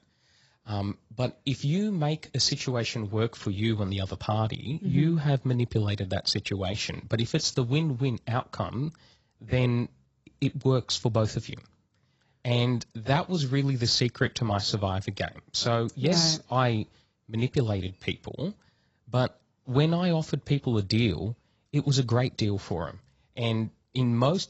Um, but if you make a situation work for you and the other party, mm-hmm. you have manipulated that situation. But if it's the win win outcome, then it works for both of you. And that was really the secret to my survivor game. So, yes, right. I manipulated people, but when I offered people a deal, it was a great deal for them. And in most